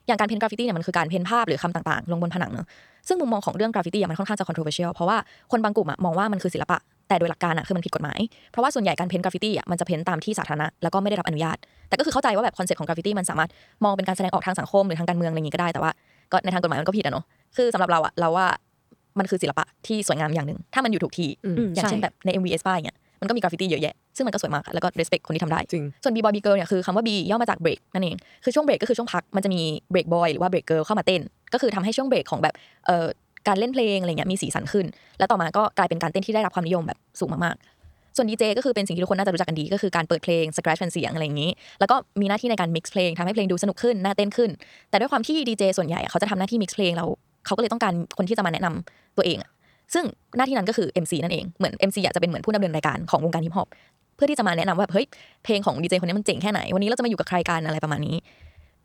อย่างการเพ้นกราฟฟิตี้เนี่ยมันคือการเพ้นภาพหรือคำต่างๆลงบนผนังเนะซึ่งมุมมองของเรื่องกราฟฟิตี้อ่ะมันค่อนข้างจะ controverial เพราะว่าคนบางกลุ่มอ่ะมองว่ามันคือศิลปะแต่โดยหลักการอ่ะคือมันผิดกฎหมายเพราะว่าส่วนใหญ่การเพ้นกราฟฟิตี้อ่ะมันจะเพ้นตามที่สาธารนณะแล้วก็ไม่ได้รับอนุญาตแต่ก็คือเข้าใจว่าแบบคอนเซปต์ของกราฟฟิตี้มันสามารถมองเป็นการแสดงออกทางสังคมหรือทางการเมืองอะไรอย่างงี้ก็ได้แต่ว่าก็ในทางกฎหมายมันก็ผิดอ่ะเนาะคือสําหรับเราอะเราว่ามันคือศิลปะที่สวยงามอย่างหนึ่งถ้ามันอยู่ถูกที่อย่างเช่นแบบใน m v s มวเอป้ายเนี่ยมันก็มีกราฟฟิตี้เยอะแยะซึ่งมันก็สวยมากอะแล้วก็ Respect คนที่ทําได้ส่วนบีบอยบีเกิลเนี่ยคือคําว่า B ย่อมาจาก Break นั่นเองคือช่วงเบรกก็คือช่วงพักมันจะมีเบรกบอยหรือว่าเบรกเกิลเข้ามาเต้นก็คือทําให้ช่วงเบรกของแบบเอ่อการเล่นเพลงอะไรเงี้ยมีสีสันขึ้นแล้วต่อมาก็กลายเป็นการเต้นที่ได้รับความนิยมแบบสูงมากๆส่วนดีเจก็คือเป็นสิ่งที่ทุกคนน่าจะรู้จักกันดีก็คือการเปิดเพลงสครัชแฟนเสียงอะไรอย่างนี้แล้วก็มีหน้าที่ในการมิกซ์เพลงทําให้เพลงดูสนุกขึ้นน่าเต้นขึ้นแต่ด้วยความที่ดีเจส่วนใหญ่เขาจะทําหน้าที่มิกซ์เพลงแล้วเขาก็เลยต้องการคนที่จะมาแนะนําตัวเองซึ่งหน้า ที exactly so ่น <iman-> combat- so, ั้นก็คือ m อนั่นเองเหมือน MC อ่ะจะเป็นเหมือนผู้ดำเนินรายการของวงการฮิปฮอปเพื่อที่จะมาแนะนำว่าแบบเฮ้ยเพลงของดีเจคนนี้มันเจ๋งแค่ไหนวันนี้เราจะมาอยู่กับใครกันอะไรประมาณนี